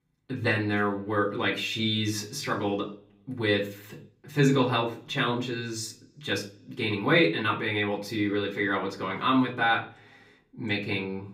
Then there were, like, she's struggled with physical health challenges, just gaining weight and not being able to really figure out what's going on with that, making